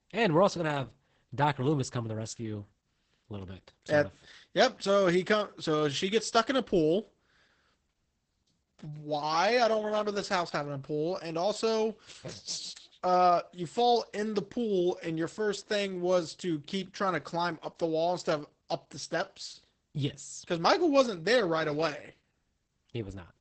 And we're also going to have. Doctor Loomis coming to the rescue a little bit. At, yep. So he come so she gets stuck in a pool. Why? I don't remember this house having a pool. And also uh you fall in the pool and your first thing was to keep trying to climb up the wall instead of up the steps. Yes. Because Michael wasn't there right away. He was not.